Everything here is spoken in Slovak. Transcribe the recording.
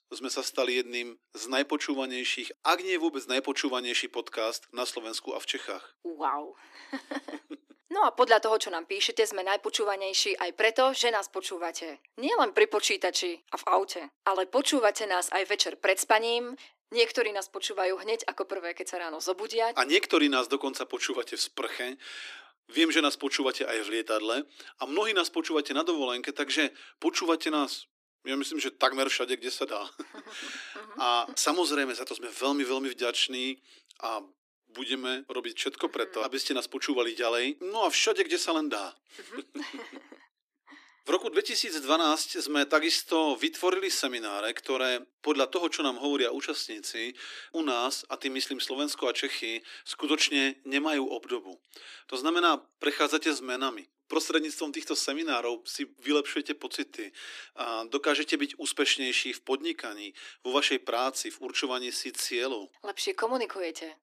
sme sa stali jedným z najpočúvanejších, ak nie vôbec najpočúvanejší podcast na Slovensku a v Čechách. Wow. no a podľa toho, čo nám píšete, sme najpočúvanejší aj preto, že nás počúvate. Nie len pri počítači a v aute, ale počúvate nás aj večer pred spaním, Niektorí nás počúvajú hneď ako prvé, keď sa ráno zobudia. A niektorí nás dokonca počúvate v sprche. Viem, že nás počúvate aj v lietadle. A mnohí nás počúvate na dovolenke, takže počúvate nás, ja myslím, že takmer všade, kde sa dá. A samozrejme, za to sme veľmi, veľmi vďační a budeme robiť všetko preto, aby ste nás počúvali ďalej. No a všade, kde sa len dá. V roku 2012 sme takisto vytvorili semináre, ktoré podľa toho, čo nám hovoria účastníci, u nás, a tým myslím Slovensko a Čechy, skutočne nemajú obdobu. To znamená, prechádzate s menami. Prostredníctvom týchto seminárov si vylepšujete pocity a dokážete byť úspešnejší v podnikaní, vo vašej práci, v určovaní si cieľov. Lepšie komunikujete,